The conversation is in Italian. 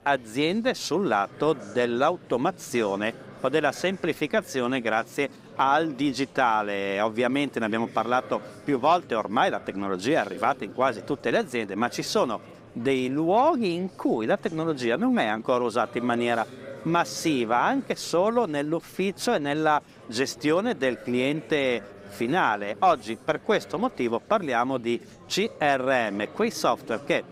aziende sul lato dell'automazione o della semplificazione grazie al digitale. Ovviamente ne abbiamo parlato più volte, ormai la tecnologia è arrivata in quasi tutte le aziende, ma ci sono dei luoghi in cui la tecnologia non è ancora usata in maniera Massiva anche solo nell'ufficio e nella gestione del cliente finale. Oggi, per questo motivo, parliamo di CRM, quei software che